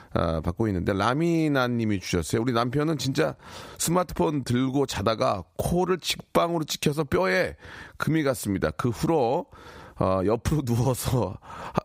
어, 받고 있는데, 라미나 님이 주셨어요. 우리 남편은 진짜 스마트폰 들고 자다가 코를 직방으로 찍혀서 뼈에 금이 갔습니다. 그 후로, 어, 옆으로 누워서